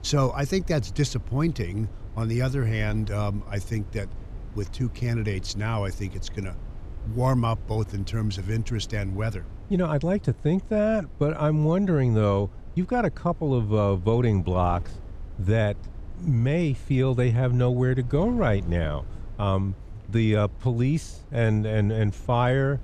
So I think that's disappointing. On the other hand, um, I think that with two candidates now, I think it's going to warm up both in terms of interest and weather. You know, I'd like to think that, but I'm wondering though, you've got a couple of uh, voting blocks that may feel they have nowhere to go right now. Um, the uh, police and, and, and fire